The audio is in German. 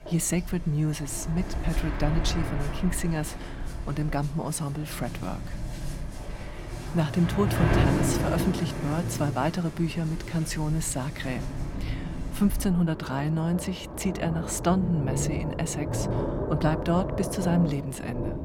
Ye Sacred Muses mit Patrick Dunnetchy von den Kingsingers und dem Gampen-Ensemble Fretwork. Nach dem Tod von Tallis veröffentlicht Byrd zwei weitere Bücher mit Canziones Sacre. 1593 zieht er nach Stanton-Messy in Essex und bleibt dort bis zu seinem Lebensende.